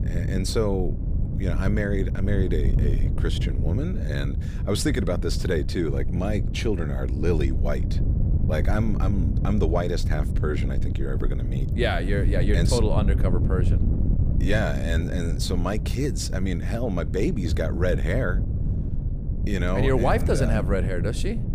uh, and so, you know, I married I married a, a Christian woman and I was thinking about this today too. Like my children are Lily White. Like I'm am I'm, I'm the whitest half Persian I think you're ever gonna meet. Yeah, you're yeah, you're and total so- undercover Persian yeah and, and so my kids i mean hell my baby's got red hair you know and your and, wife doesn't uh, have red hair does she